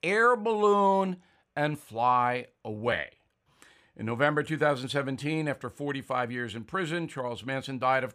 air balloon and fly away. In November 2017, after 45 years in prison, Charles Manson died of